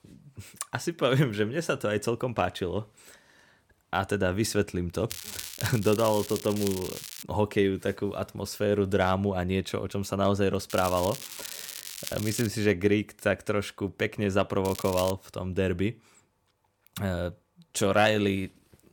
asi poviem, že mne sa to aj celkom páčilo. A teda vysvetlím to. Dodalo to tomu hokeju takú atmosféru, drámu a niečo, o čom sa naozaj rozprávalo. Myslím si, že Greek tak trošku pekne zaprovokoval v tom derby. Čo Riley